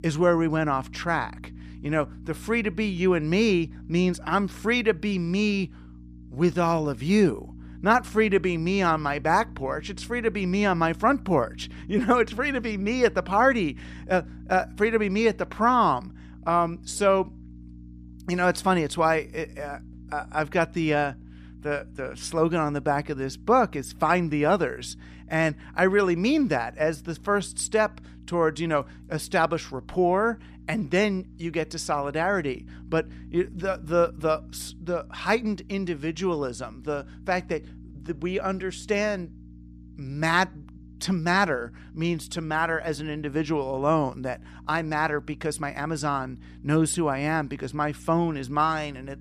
is where we went off track. You know, the free to be you and me means I'm free to be me, with all of you. Not free to be me on my back porch. It's free to be me on my front porch. You know, it's free to be me at the party. Uh, uh, free to be me at the prom. Um, so. You know, it's funny. It's why it, uh, I've got the uh, the the slogan on the back of this book is "Find the others," and I really mean that as the first step towards you know establish rapport, and then you get to solidarity. But you, the the the the heightened individualism, the fact that the, we understand mad. To matter means to matter as an individual alone that I matter because my Amazon knows who I am because my phone is mine and